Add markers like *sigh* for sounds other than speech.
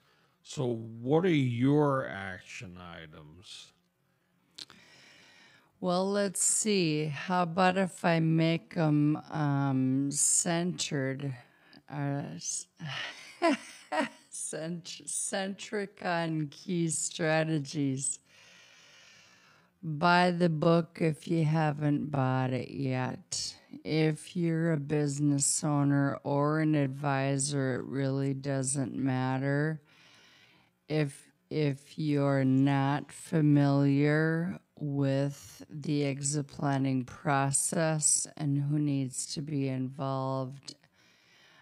So, what are your action items? Well, let's see. How about if I make them um, centered, *laughs* centric on key strategies? Buy the book if you haven't bought it yet. If you're a business owner or an advisor, it really doesn't matter. If if you're not familiar with the exit planning process and who needs to be involved